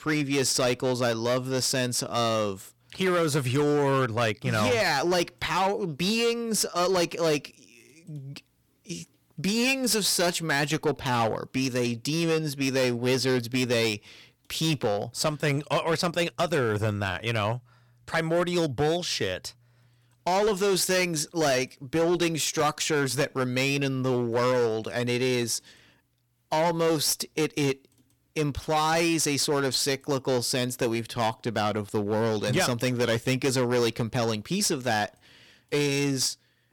previous cycles. I love the sense of heroes of your like you know yeah like power beings uh, like like beings of such magical power be they demons be they wizards be they people something or something other than that you know primordial bullshit all of those things like building structures that remain in the world and it is almost it it implies a sort of cyclical sense that we've talked about of the world and yeah. something that i think is a really compelling piece of that is